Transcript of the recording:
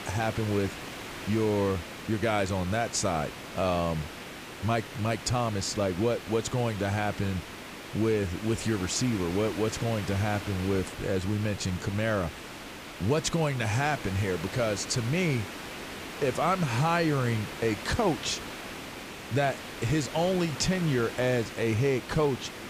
ha- happen with your your guys on that side? um Mike, Mike Thomas, like what what's going to happen with with your receiver? What, what's going to happen with, as we mentioned, Kamara, what's going to happen here? because to me, if I'm hiring a coach. That his only tenure as a head coach